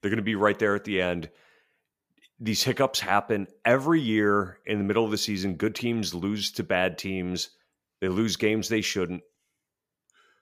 going to be right there at the end these hiccups happen every year in the middle of the season. Good teams lose to bad teams. They lose games they shouldn't.